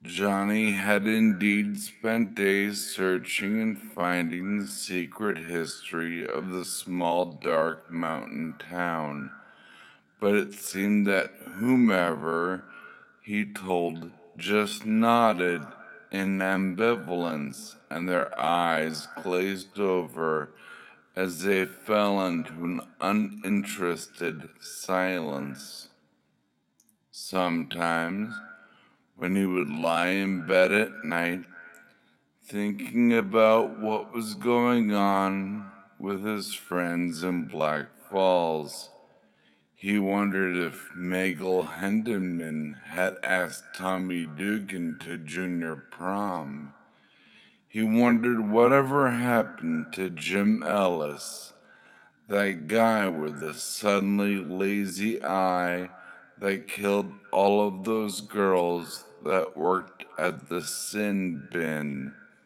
Johnny had indeed spent days searching and finding the secret history of the small dark mountain town. But it seemed that whomever he told just nodded in ambivalence, and their eyes glazed over as they fell into an uninterested silence. Sometimes, when he would lie in bed at night, thinking about what was going on with his friends in Black Falls, he wondered if Megel Hendeman had asked Tommy Dugan to junior prom. He wondered whatever happened to Jim Ellis, that guy with the suddenly lazy eye that killed all of those girls that worked at the Sin bin.